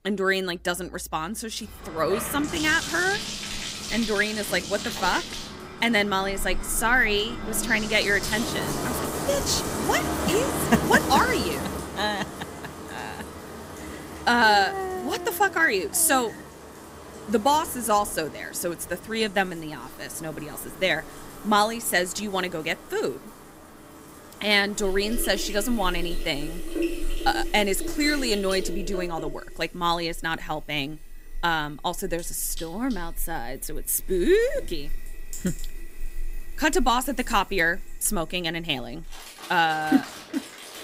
and doreen like doesn't respond so she throws something at her and doreen is like what the fuck and then molly is like sorry was trying to get your attention i was like bitch what is what are you uh, what the fuck are you so the boss is also there. So it's the three of them in the office. Nobody else is there. Molly says, Do you want to go get food? And Doreen says she doesn't want anything uh, and is clearly annoyed to be doing all the work. Like Molly is not helping. Um, also, there's a storm outside. So it's spooky. Cut to boss at the copier, smoking and inhaling. Uh, a-